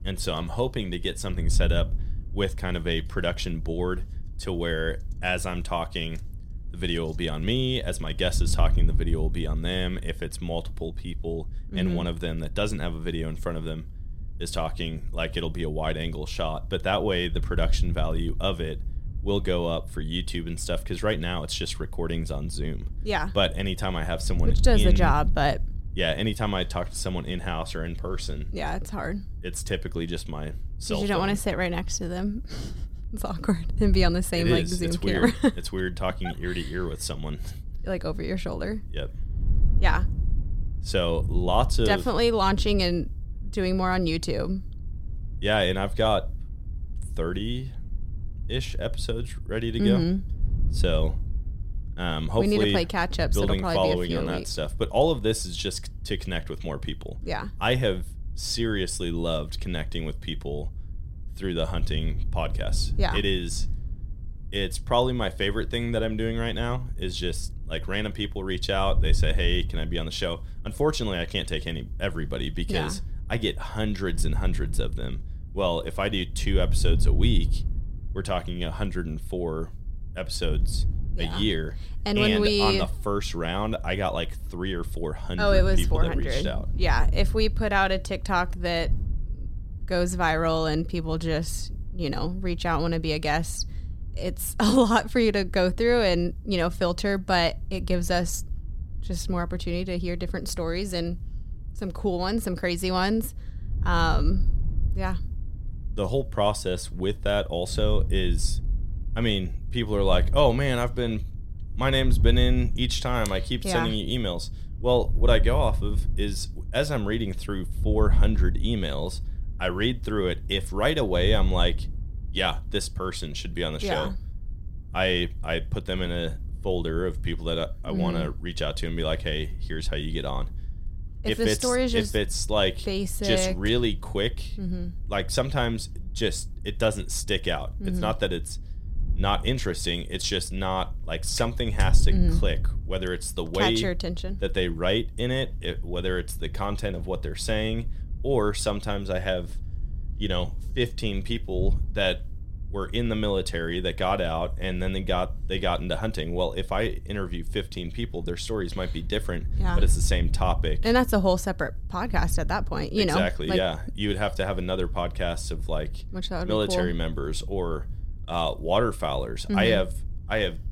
And so I'm hoping to get something set up with kind of a production board to where, as I'm talking the video will be on me as my guest is talking the video will be on them if it's multiple people mm-hmm. and one of them that doesn't have a video in front of them is talking like it'll be a wide angle shot but that way the production value of it will go up for youtube and stuff because right now it's just recordings on zoom yeah but anytime i have someone which does a job but yeah anytime i talk to someone in-house or in-person yeah it's hard it's typically just my so you don't want to sit right next to them It's awkward and be on the same it like is. zoom it's camera. Weird. It's weird talking ear to ear with someone. Like over your shoulder. Yep. Yeah. So lots of definitely launching and doing more on YouTube. Yeah, and I've got thirty-ish episodes ready to go. Mm-hmm. So um, hopefully, we need to play catch up, so it'll probably following be a few on eight. that stuff. But all of this is just to connect with more people. Yeah, I have seriously loved connecting with people. Through the hunting podcast, yeah, it is. It's probably my favorite thing that I'm doing right now. Is just like random people reach out. They say, "Hey, can I be on the show?" Unfortunately, I can't take any everybody because yeah. I get hundreds and hundreds of them. Well, if I do two episodes a week, we're talking 104 episodes yeah. a year. And, and when and we on the first round, I got like three or four hundred. people oh, it was four hundred. Yeah, if we put out a TikTok that goes viral and people just, you know, reach out want to be a guest. It's a lot for you to go through and, you know, filter, but it gives us just more opportunity to hear different stories and some cool ones, some crazy ones. Um yeah. The whole process with that also is I mean, people are like, "Oh man, I've been my name's been in each time. I keep sending yeah. you emails." Well, what I go off of is as I'm reading through 400 emails, I read through it. If right away I'm like, yeah, this person should be on the yeah. show, I I put them in a folder of people that I, I mm-hmm. want to reach out to and be like, hey, here's how you get on. If, if, the it's, story is if just it's like basic. just really quick, mm-hmm. like sometimes just it doesn't stick out. Mm-hmm. It's not that it's not interesting, it's just not like something has to mm-hmm. click, whether it's the way your that they write in it, it, whether it's the content of what they're saying. Or sometimes I have, you know, fifteen people that were in the military that got out and then they got they got into hunting. Well, if I interview fifteen people, their stories might be different, yeah. but it's the same topic, and that's a whole separate podcast at that point. You exactly. know, exactly. Like, yeah, you would have to have another podcast of like military cool. members or uh, waterfowlers. Mm-hmm. I have i have